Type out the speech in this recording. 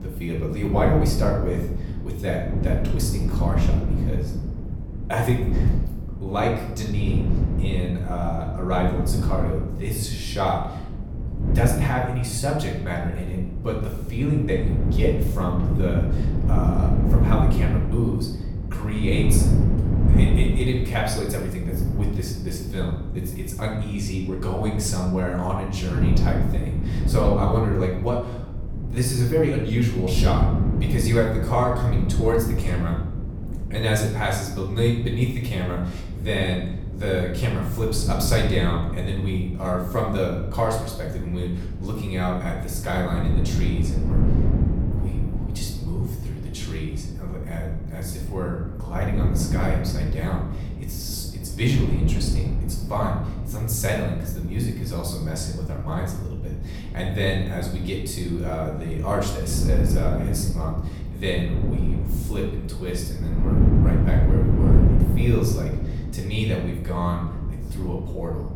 of field, but why don't we start with with that, that twisting car shot? Because I think, like Denis in uh, Arrival and Sicario, this shot doesn't have any subject matter in it, but the feeling that you get from the uh, from how the camera moves creates it, it encapsulates everything that's with this this film. It's it's uneasy. We're going somewhere on a journey type thing. So I wonder, like, what. This is a very unusual shot because you have the car coming towards the camera, and as it passes beneath the camera, then the camera flips upside down, and then we are from the car's perspective and we're looking out at the skyline and the trees, and we're we we just move through the trees and, and as if we're gliding on the sky upside down. It's it's visually interesting. It's fun. It's unsettling because the music is also messing with our minds a little bit. And then as we get to uh, the arch that says uh, Hissingland, then we flip and twist and then we're right back where we were. It feels like to me that we've gone like through a portal